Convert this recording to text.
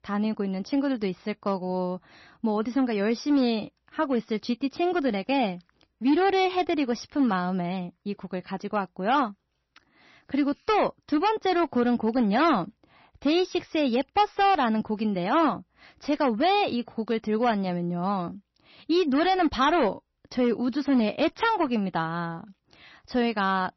다니고 있는 친구들도 있을 거고 뭐 어디선가 열심히 하고 있을 GT 친구들에게. 위로를 해드리고 싶은 마음에 이 곡을 가지고 왔고요. 그리고 또두 번째로 고른 곡은요. 데이 식스의 예뻤어 라는 곡인데요. 제가 왜이 곡을 들고 왔냐면요. 이 노래는 바로 저희 우주선의 애창곡입니다. 저희가